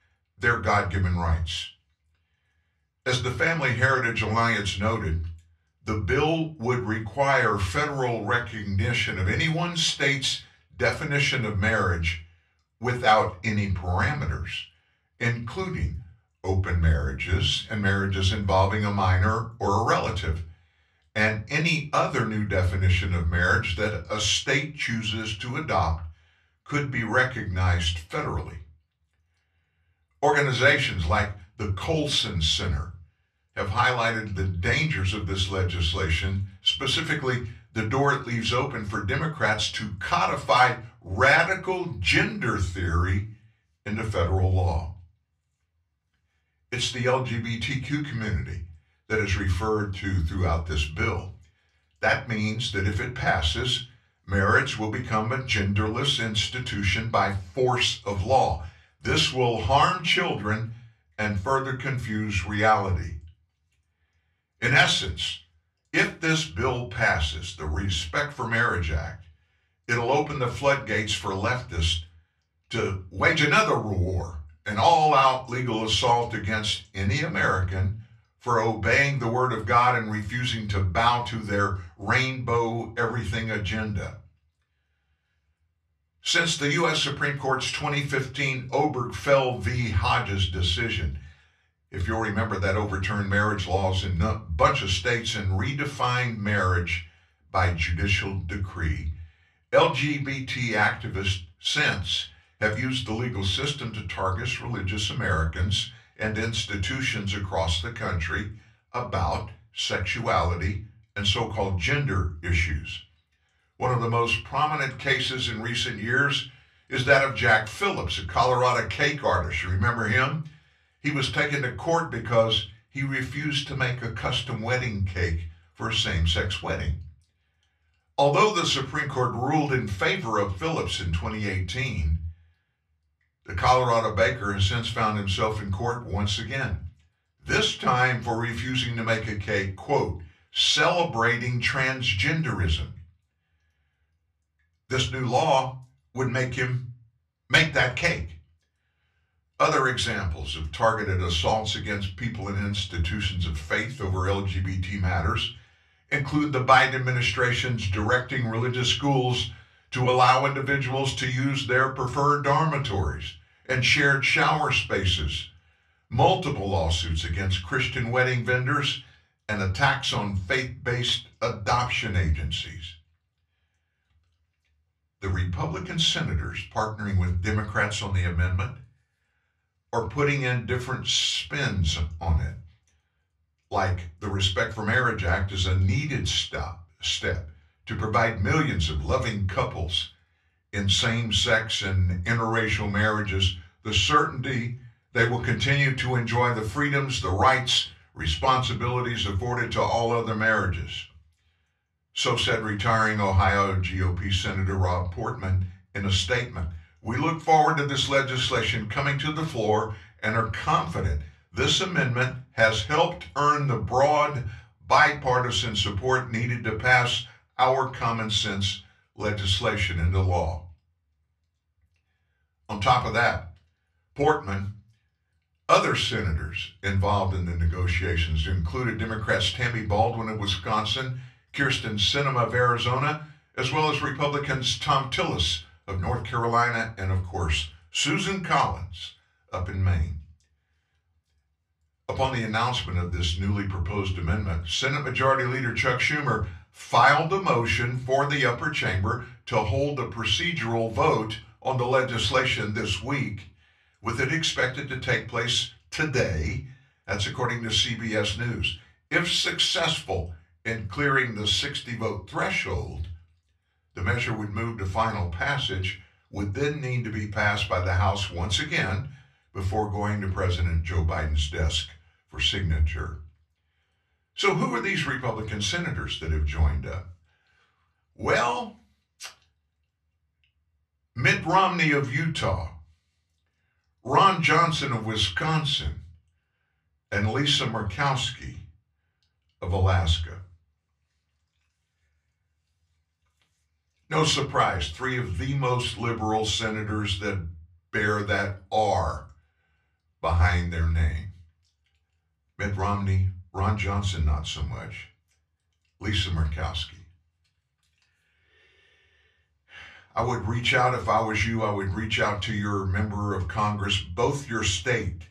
Their God given rights. As the Family Heritage Alliance noted, the bill would require federal recognition of any one state's definition of marriage without any parameters, including open marriages and marriages involving a minor or a relative, and any other new definition of marriage that a state chooses to adopt could be recognized federally organizations like the colson center have highlighted the dangers of this legislation specifically the door it leaves open for democrats to codify radical gender theory into federal law it's the lgbtq community that is referred to throughout this bill that means that if it passes marriage will become a genderless institution by force of law this will harm children and further confuse reality. In essence, if this bill passes the Respect for Marriage Act, it'll open the floodgates for leftists to wage another war, an all out legal assault against any American for obeying the Word of God and refusing to bow to their rainbow everything agenda. Since the U.S. Supreme Court's 2015 Obergefell v. Hodges decision, if you'll remember, that overturned marriage laws in a bunch of states and redefined marriage by judicial decree, LGBT activists since have used the legal system to target religious Americans and institutions across the country about sexuality and so-called gender issues. One of the most prominent cases in recent years is that of Jack Phillips, a Colorado cake artist. You remember him? He was taken to court because he refused to make a custom wedding cake for a same sex wedding. Although the Supreme Court ruled in favor of Phillips in 2018, the Colorado baker has since found himself in court once again, this time for refusing to make a cake, quote, celebrating transgenderism. This new law would make him make that cake. Other examples of targeted assaults against people in institutions of faith over LGBT matters include the Biden administration's directing religious schools to allow individuals to use their preferred dormitories and shared shower spaces, multiple lawsuits against Christian wedding vendors, and attacks on faith based adoption agencies. The Republican senators partnering with Democrats on the amendment are putting in different spins on it. Like the Respect for Marriage Act is a needed stop step to provide millions of loving couples in same sex and interracial marriages the certainty they will continue to enjoy the freedoms, the rights, responsibilities afforded to all other marriages. So said retiring Ohio GOP Senator Rob Portman in a statement. We look forward to this legislation coming to the floor and are confident this amendment has helped earn the broad bipartisan support needed to pass our common sense legislation into law. On top of that, Portman, other senators involved in the negotiations included Democrats Tammy Baldwin of Wisconsin kirsten cinema of arizona as well as republicans tom tillis of north carolina and of course susan collins up in maine upon the announcement of this newly proposed amendment senate majority leader chuck schumer filed a motion for the upper chamber to hold the procedural vote on the legislation this week with it expected to take place today that's according to cbs news if successful and clearing the 60 vote threshold, the measure would move to final passage, would then need to be passed by the House once again before going to President Joe Biden's desk for signature. So, who are these Republican senators that have joined up? Well, Mitt Romney of Utah, Ron Johnson of Wisconsin, and Lisa Murkowski of Alaska. No surprise, three of the most liberal senators that bear that R behind their name. Mitt Romney, Ron Johnson, not so much, Lisa Murkowski. I would reach out if I was you, I would reach out to your member of Congress, both your state,